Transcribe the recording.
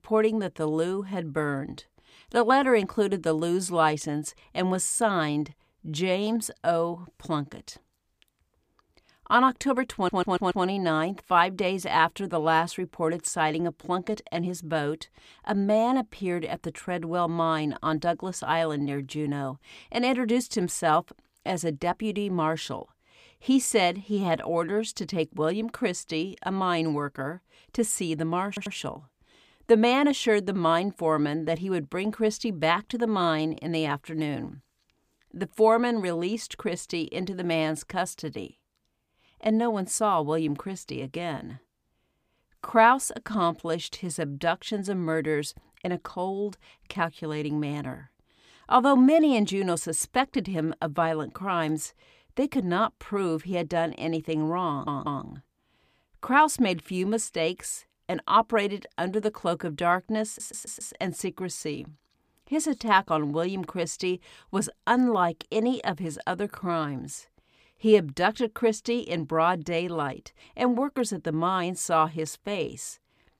that the Loo had burned. The letter included the Lou's license and was signed James O. Plunkett. On October 29th, five days after the last reported sighting of Plunkett and his boat, a man appeared at the Treadwell Mine on Douglas Island near Juneau and introduced himself as a deputy marshal. He said he had orders to take William Christie, a mine worker, to see the marshal. The man assured the mine foreman that he would bring Christie back to the mine in the afternoon. The foreman released Christie into the man's custody, and no one saw William Christie again. Kraus accomplished his abductions and murders in a cold, calculating manner. Although many in Juno suspected him of violent crimes. They could not prove he had done anything wrong. Krauss made few mistakes and operated under the cloak of darkness and secrecy. His attack on William Christie was unlike any of his other crimes. He abducted Christie in broad daylight, and workers at the mine saw his face.